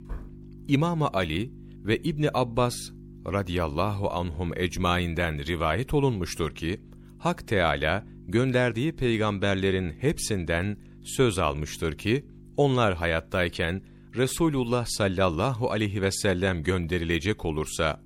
İmam Ali ve İbn Abbas radiyallahu anhum ecmainden rivayet olunmuştur ki, Hak Teala gönderdiği peygamberlerin hepsinden söz almıştır ki, onlar hayattayken Resulullah sallallahu aleyhi ve sellem gönderilecek olursa